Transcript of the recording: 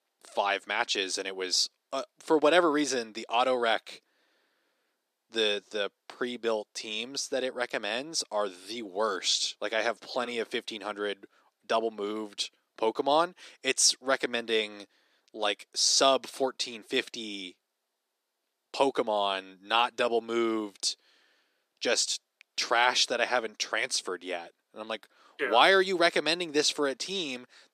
5 matches and it was uh, for whatever reason the auto-rec the the pre-built teams that it recommends are the worst. Like I have plenty of 1500 double-moved Pokemon, it's recommending Like sub 1450 Pokemon, not double moved, just trash that I haven't transferred yet. And I'm like, why are you recommending this for a team?